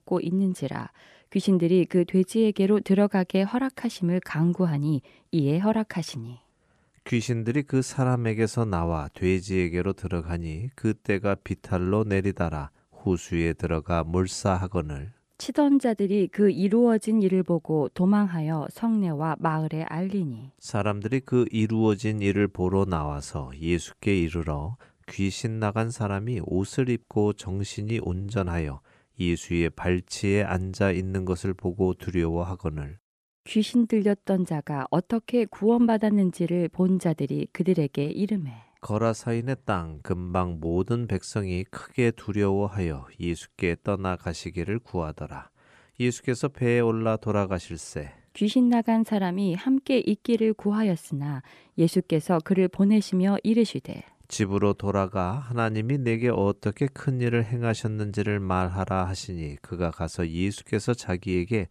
있는지라 귀신들이 그 돼지에게로 들어가게 허락하심을 간구하니 이에 허락하시니 귀신들이 그 사람에게서 나와 돼지에게로 들어가니 그 떼가 비탈로 내리다라 호수에 들어가 물사하거늘. 치던 자들이 그 이루어진 일을 보고 도망하여 성내와 마을에 알리니, 사람들이 그 이루어진 일을 보러 나와서 예수께 이르러 귀신 나간 사람이 옷을 입고 정신이 온전하여 예수의 발치에 앉아 있는 것을 보고 두려워하거늘, 귀신 들렸던 자가 어떻게 구원받았는지를 본 자들이 그들에게 이름해. 거라사인의 땅 금방 모든 백성이 크게 두려워하여 예수께 떠나가시기를 구하더라. 예수께서 배에 올라 돌아가실세. 귀신 나간 사람이 함께 있기를 구하였으나 예수께서 그를 보내시며 이르시되 집으로 돌아가 하나님이 내게 어떻게 큰 일을 행하셨는지를 말하라 하시니 그가 가서 예수께서 자기에게